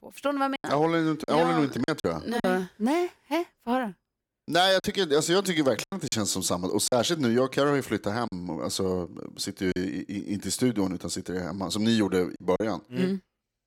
Förstår du vad jag menar? Jag håller, inte, jag håller ja. nog inte med tror jag. Nej, nej, nej, Fara. nej jag Nej, alltså, jag tycker verkligen att det känns som samma. Och särskilt nu, jag och flytta har alltså, ju flyttat hem. Sitter inte i studion utan sitter hemma. Som ni gjorde i början. Mm.